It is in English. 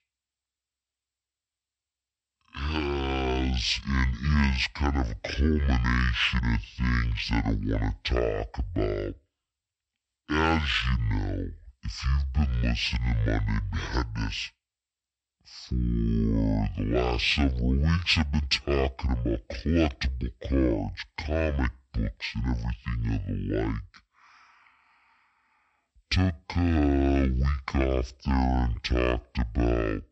has and is kind of a culmination of things that I want to talk about. As you know, if you've been listening to Monday Madness for the last several weeks, I've been talking about collectible cards, comic books, and everything of the like. Took a week off there and talked about